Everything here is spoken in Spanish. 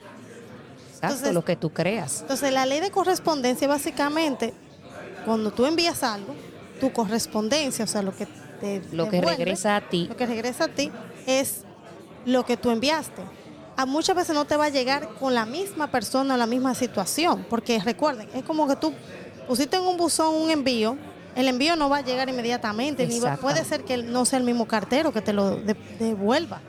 Exacto, entonces, lo que tú creas. Entonces, la ley de correspondencia, básicamente, cuando tú envías algo, tu correspondencia, o sea, lo que te. Lo te que devuelve, regresa a ti. Lo que regresa a ti es lo que tú enviaste. A muchas veces no te va a llegar con la misma persona, la misma situación, porque recuerden, es como que tú pusiste en un buzón un envío. El envío no va a llegar inmediatamente, puede ser que no sea el mismo cartero que te lo devuelva